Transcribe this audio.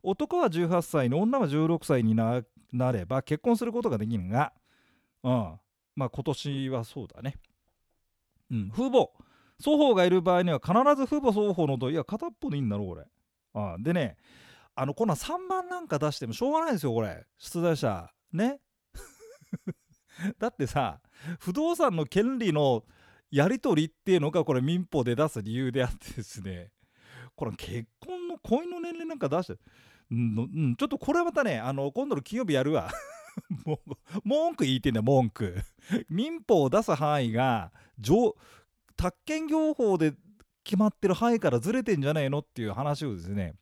男は18歳に女は16歳にな,なれば結婚することができるがうんまあ今年はそうだねうん父母双方がいる場合には必ず父母双方の同意片っぽでいいんだろこれでねあのこんな3番なんか出してもしょうがないですよ、これ、出題者。ね、だってさ、不動産の権利のやり取りっていうのが、これ、民法で出す理由であってですね、これ、結婚の恋の年齢なんか出して、ちょっとこれまたね、あの今度の金曜日やるわ、文句言いてんだよ文句。民法を出す範囲が、宅建業法で決まってる範囲からずれてんじゃないのっていう話をですね。